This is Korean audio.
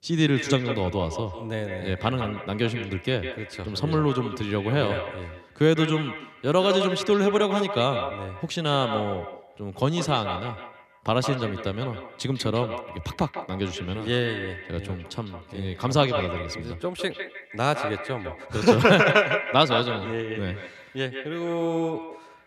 C.D.를 두장 정도 얻어와서 예, 반응 남겨주신 분들께 그렇죠. 좀 선물로 예. 좀 드리려고 해요. 예. 예. 그 외도 좀 여러 가지 좀 시도를 해보려고 하니까 예. 혹시나 뭐좀 권위 사항이나 바라시는 점이 있다면 지금처럼 이렇게 팍팍 남겨주시면 예. 예. 제가 좀참 예. 예. 감사하게 어, 받아들겠습니다. 좀씩 나아지겠죠, 뭐. 그렇죠. 나아져요, 좀. 뭐. 예. 예. 네. 예. 그리고